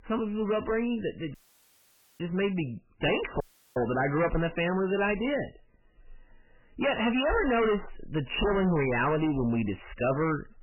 some of people's upbringing that, that just made me thankful that I grew up in the family that I did. Yet, have you ever noticed the chilling reality when we discover